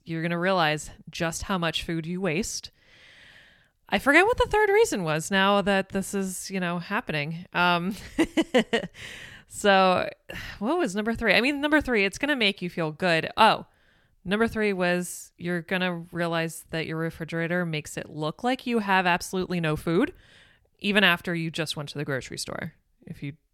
you're gonna realize just how much food you waste. I forget what the third reason was now that this is you know happening. Um, so what was number three? I mean, number three, it's gonna make you feel good. Oh, number three was you're gonna realize that your refrigerator makes it look like you have absolutely no food, even after you just went to the grocery store if you